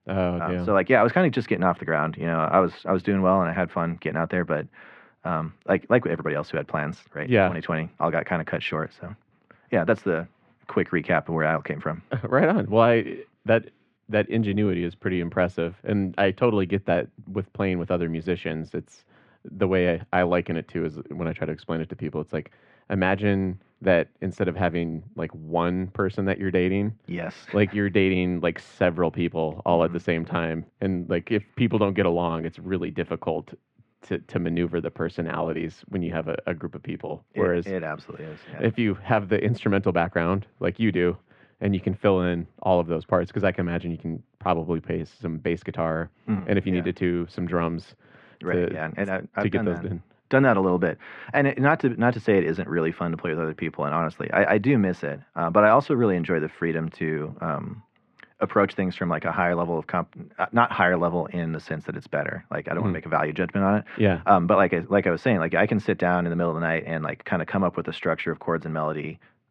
Oh, uh, yeah. So like, yeah, I was kind of just getting off the ground. You know, I was, I was doing well and I had fun getting out there, but um, like, like everybody else who had plans, right. Yeah. 2020 all got kind of cut short. So yeah, that's the quick recap of where I came from. right on. Well, I, that, that ingenuity is pretty impressive. And I totally get that with playing with other musicians. It's. The way I, I liken it to is when I try to explain it to people, it's like imagine that instead of having like one person that you're dating, yes, like you're dating like several people all mm-hmm. at the same time, and like if people don't get along, it's really difficult to to maneuver the personalities when you have a, a group of people. It, Whereas it absolutely is yeah. if you have the instrumental background, like you do, and you can fill in all of those parts because I can imagine you can probably play some bass guitar, mm-hmm. and if you yeah. needed to, some drums. Right. To, yeah, and, and I, to I've get done those that, in. Done that a little bit, and it, not to not to say it isn't really fun to play with other people. And honestly, I, I do miss it. Uh, but I also really enjoy the freedom to um, approach things from like a higher level of comp, not higher level in the sense that it's better. Like I don't mm-hmm. want to make a value judgment on it. Yeah. Um, but like I, like I was saying, like I can sit down in the middle of the night and like kind of come up with a structure of chords and melody.